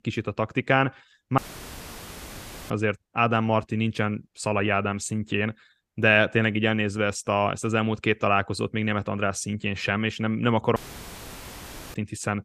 kicsit a taktikán. Más azért Ádám Martin nincsen Szalai Ádám szintjén, de tényleg így elnézve ezt, a, ezt az elmúlt két találkozót még német András szintjén sem, és nem, nem, akarom Martint, hiszen